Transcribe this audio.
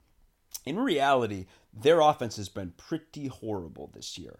In reality, their offense has been pretty horrible this year.